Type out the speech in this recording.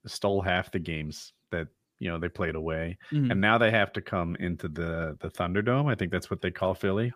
stole half the games that you know they played away, mm-hmm. and now they have to come into the the Thunderdome. I think that's what they call Philly,